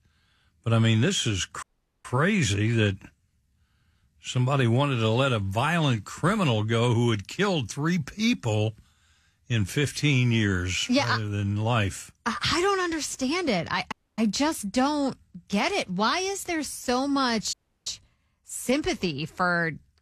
But I mean, this is crazy that somebody wanted to let a violent criminal go who had killed three people in 15 years yeah, rather I, than life. I don't understand it. I, I just don't get it. Why is there so much sympathy for